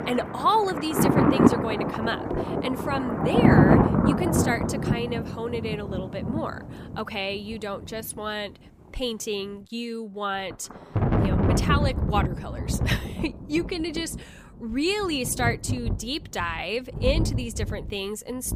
and all of these different things are going to come up. And from there, you can start to kind of hone it in a little bit more. Okay, you don't just want painting, you want. You know, metallic watercolors. you can just really start to deep dive into these different things and